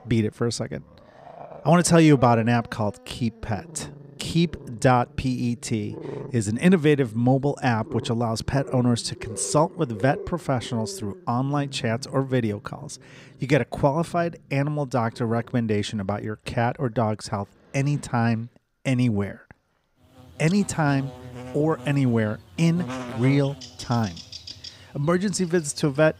beat it for a second i want to tell you about an app called keep pet Heap.pet is an innovative mobile app which allows pet owners to consult with vet professionals through online chats or video calls. You get a qualified animal doctor recommendation about your cat or dog's health anytime, anywhere. Anytime or anywhere in real time. Emergency visits to a vet